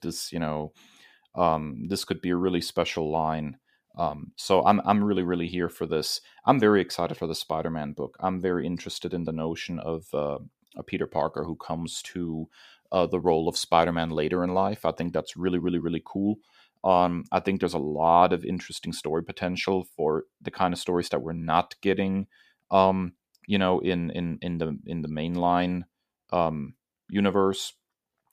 this you know um, this could be a really special line. Um, so I'm I'm really really here for this. I'm very excited for the Spider-Man book. I'm very interested in the notion of uh, a Peter Parker who comes to uh, the role of Spider-Man later in life. I think that's really really really cool. Um, I think there's a lot of interesting story potential for the kind of stories that we're not getting, um, you know, in, in in the in the mainline um, universe,